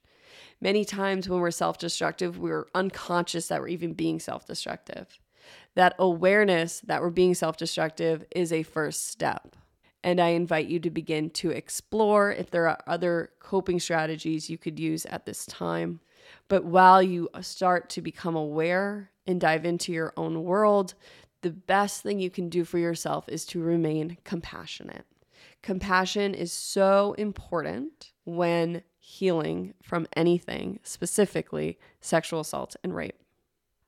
Many times when we're self destructive, we're unconscious that we're even being self destructive. That awareness that we're being self destructive is a first step. And I invite you to begin to explore if there are other coping strategies you could use at this time. But while you start to become aware and dive into your own world, the best thing you can do for yourself is to remain compassionate. Compassion is so important when healing from anything, specifically sexual assault and rape.